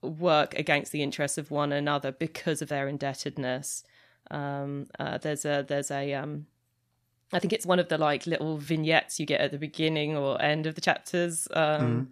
work against the interests of one another because of their indebtedness um uh, there's a there's a um I think it's one of the like little vignettes you get at the beginning or end of the chapters, um mm.